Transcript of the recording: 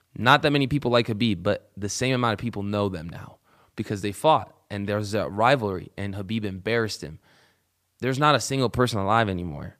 not that many people like habib but the same amount of people know them now because they fought and there's a rivalry and habib embarrassed him there's not a single person alive anymore